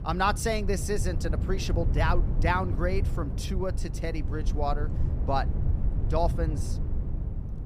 I'm not saying this isn't an appreciable down, downgrade from Tua to Teddy Bridgewater, but Dolphins,